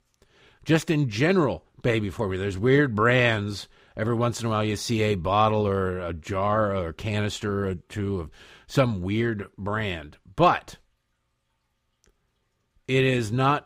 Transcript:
Just in general, baby formula. There's weird brands. Every once in a while, you see a bottle or a jar or a canister or two of some weird brand, but it is not